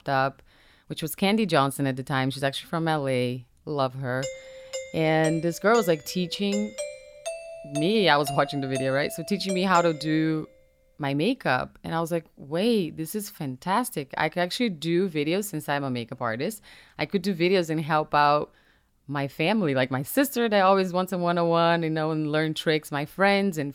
up, which was Candy Johnson at the time. She's actually from LA. Love her. And this girl was like teaching me, I was watching the video, right? So teaching me how to do my makeup. And I was like, wait, this is fantastic. I could actually do videos since I'm a makeup artist, I could do videos and help out my family like my sister that always wants a one-on-one you know and learn tricks my friends and